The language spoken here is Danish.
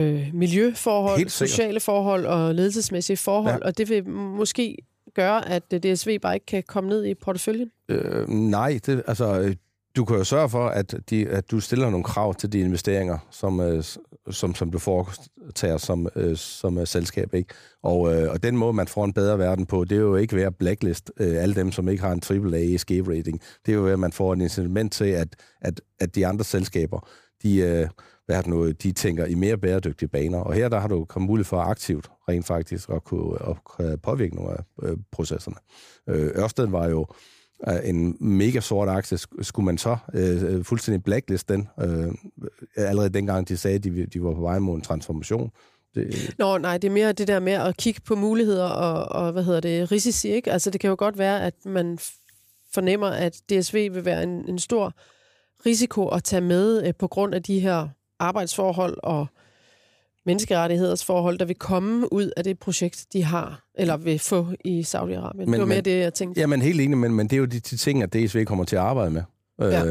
miljøforhold, sociale forhold og ledelsesmæssige forhold, ja. og det vil måske gøre, at DSV bare ikke kan komme ned i porteføljen? Øh, nej, det, altså... Du kan jo sørge for, at, de, at du stiller nogle krav til de investeringer, som, som, som du foretager som, som selskab. Ikke? Og, og den måde, man får en bedre verden på, det er jo ikke ved at blacklist alle dem, som ikke har en AAA sk rating. Det er jo ved, at man får en incitament til, at, at, at de andre selskaber, de, hvad de tænker, i mere bæredygtige baner. Og her der har du kommet for aktivt, rent faktisk, at kunne at påvirke nogle af processerne. Øh, Ørsted var jo en mega sort aktie. Skulle man så øh, fuldstændig blackliste den? Øh, allerede dengang, de sagde, de, de var på vej mod en transformation. Det, øh... Nå, nej, det er mere det der med at kigge på muligheder og, og, hvad hedder det, risici, ikke? Altså, det kan jo godt være, at man fornemmer, at DSV vil være en, en stor risiko at tage med på grund af de her arbejdsforhold og menneskerettigheders forhold, der vil komme ud af det projekt, de har, eller vil få i Saudi-Arabien. Men, det var men med det jeg jeg Ja Jamen, helt enig, men, men det er jo de, de ting, at DSV kommer til at arbejde med. Ja. Øh,